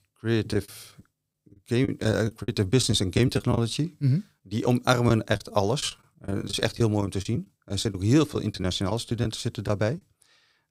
creative, game, uh, creative Business and Game Technology. Mm-hmm. Die omarmen echt alles. Het uh, is echt heel mooi om te zien. Er zitten ook heel veel internationale studenten zitten daarbij.